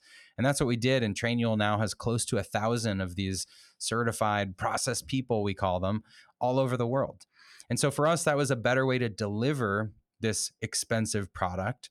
and that's what we did and trainul now has close to a thousand of these certified process people we call them all over the world and so for us that was a better way to deliver this expensive product.